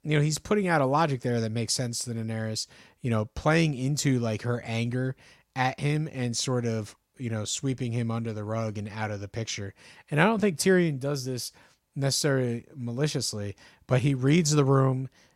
know, he's putting out a logic there that makes sense to the Daenerys, you know, playing into like her anger at him and sort of, you know, sweeping him under the rug and out of the picture. And I don't think Tyrion does this necessarily maliciously, but he reads the room,